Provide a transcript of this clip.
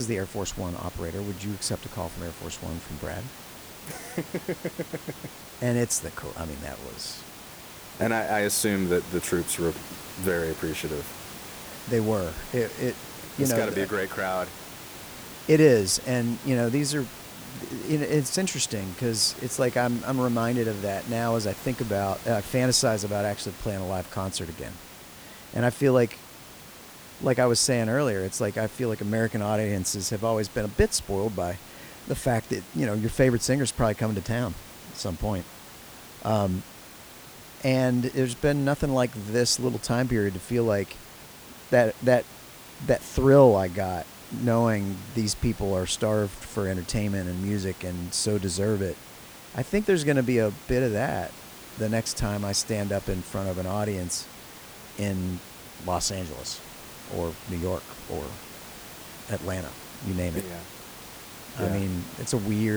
the Air Force One operator. Would you accept a call from Air Force One from Brad? and it's the cool. I mean, that was and I, I assume that the troops were very appreciative they were it, it you it's got to be the, a great crowd it is and you know these are it's interesting because it's like i'm i'm reminded of that now as i think about i fantasize about actually playing a live concert again and i feel like like i was saying earlier it's like i feel like american audiences have always been a bit spoiled by the fact that you know your favorite singer's probably coming to town at some point um And there's been nothing like this little time period to feel like that, that, that thrill I got knowing these people are starved for entertainment and music and so deserve it. I think there's going to be a bit of that the next time I stand up in front of an audience in Los Angeles or New York or Atlanta, you name it. Yeah. Yeah. I mean, it's a